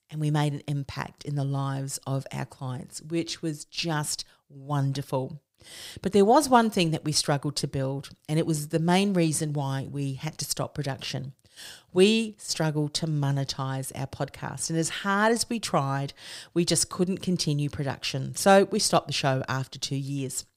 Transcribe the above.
and we made an impact in the lives of our clients, which was just Wonderful. But there was one thing that we struggled to build, and it was the main reason why we had to stop production. We struggled to monetize our podcast, and as hard as we tried, we just couldn't continue production. So we stopped the show after two years.